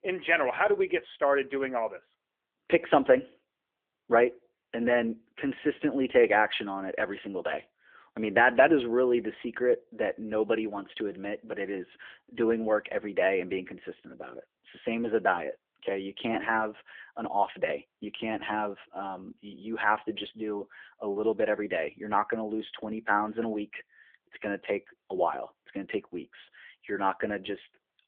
in general how do we get started doing all this pick something right and then consistently take action on it every single day I mean that that is really the secret that nobody wants to admit, but it is doing work every day and being consistent about it. It's the same as a diet. Okay, you can't have an off day. You can't have. Um, you have to just do a little bit every day. You're not going to lose twenty pounds in a week. It's going to take a while. It's going to take weeks. You're not going to just